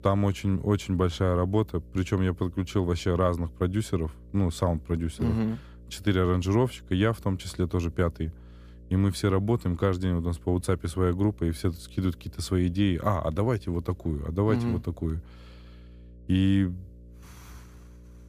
там очень очень большая работа. Причем я подключил вообще разных продюсеров, ну, саунд продюсеров, четыре аранжировщика, я в том числе тоже пятый, и мы все работаем каждый день у нас по WhatsApp своя группа, и все тут скидывают какие-то свои идеи. А, а давайте вот такую, а давайте вот такую. И...